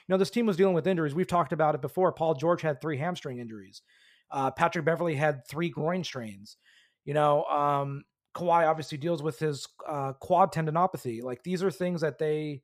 you know this team was dealing with injuries. We've talked about it before. Paul George had three hamstring injuries. Uh, Patrick Beverly had three groin strains. You know, um, Kawhi obviously deals with his uh, quad tendinopathy. Like these are things that they